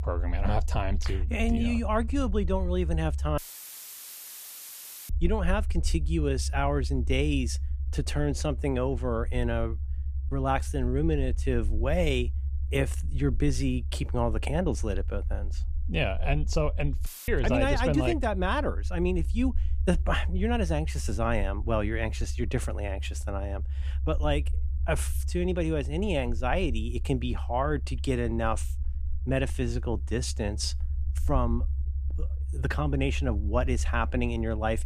programming i don't have time to and you, know. you arguably don't really even have time you don't have contiguous hours and days to turn something over in a relaxed and ruminative way if you're busy keeping all the candles lit at both ends yeah and so and for years i mean i, I, I, just I been do like, think that matters i mean if you if, you're not as anxious as i am well you're anxious you're differently anxious than i am but like if, to anybody who has any anxiety, it can be hard to get enough metaphysical distance from the combination of what is happening in your life